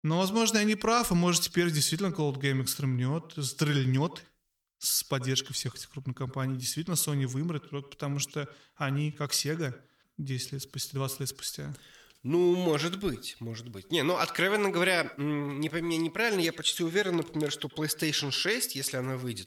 Но, возможно, я не прав, а, может, теперь действительно Cold Game стрельнет, стрельнет с поддержкой всех этих крупных компаний. И действительно, Sony вымрет, потому что они, как Sega, 10 лет спустя, 20 лет спустя. Ну, может быть, может быть. Не, ну, откровенно говоря, не по мне неправильно, я почти уверен, например, что PlayStation 6, если она